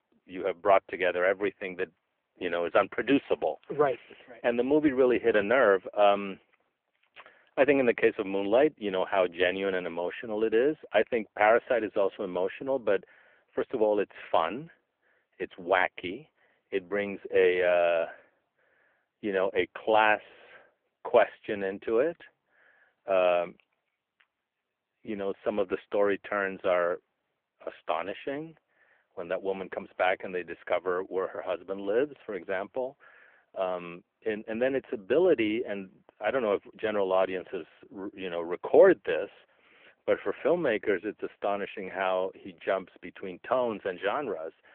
you have brought together everything that you know is unproducible right, right and the movie really hit a nerve um, i think in the case of moonlight you know how genuine and emotional it is i think parasite is also emotional but first of all it's fun it's wacky it brings a uh, you know a class question into it um, you know some of the story turns are astonishing when that woman comes back and they discover where her husband lives for example um, and, and then it's ability and i don't know if general audiences you know record this but for filmmakers it's astonishing how he jumps between tones and genres